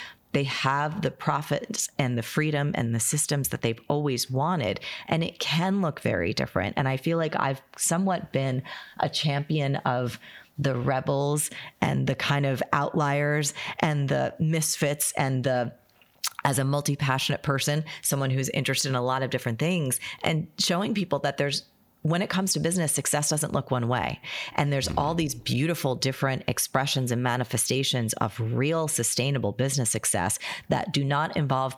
they have the profits and the freedom and the systems that they've always wanted and it can look very different and i feel like i've somewhat been a champion of the rebels and the kind of outliers and the misfits and the as a multi-passionate person someone who's interested in a lot of different things and showing people that there's when it comes to business, success doesn't look one way. And there's all these beautiful different expressions and manifestations of real sustainable business success that do not involve